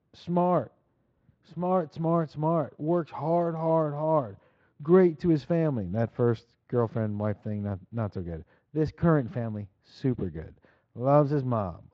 smart. Smart, smart, smart. Works hard, hard, hard. Great to his family. That first girlfriend, wife thing, not not so good. This current family, super good. Loves his mom.